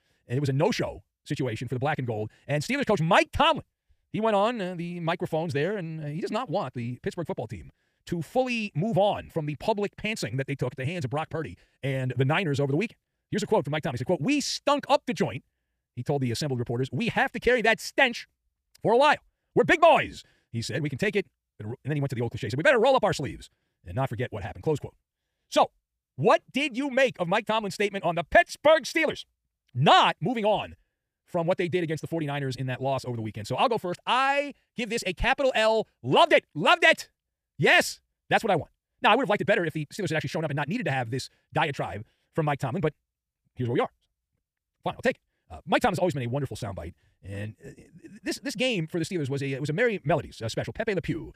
and it was a no-show situation for the black and gold and Steelers coach Mike Tomlin he went on uh, the microphones there and uh, he does not want the Pittsburgh football team to fully move on from the public pantsing that they took at the hands of Brock Purdy and the Niners over the weekend. Here's a quote from Mike Tomlin. He said quote we stunk up the joint he told the assembled reporters we have to carry that stench for a while. We're big boys, he said. We can take it. And then he went to the old cliche. He said, We better roll up our sleeves and not forget what happened. Close quote. So, what did you make of Mike Tomlin's statement on the Pittsburgh Steelers? Not moving on from what they did against the 49ers in that loss over the weekend. So I'll go first. I give this a capital L. Loved it, loved it. Yes, that's what I want. Now I would have liked it better if the Steelers had actually shown up and not needed to have this diatribe from Mike Tomlin. But here's where we are. Fine, I'll take it. Uh, Mike tomlin has always been a wonderful soundbite, and uh, this this game for the Steelers was a it was a merry melodies uh, special. Pepe Le Pew.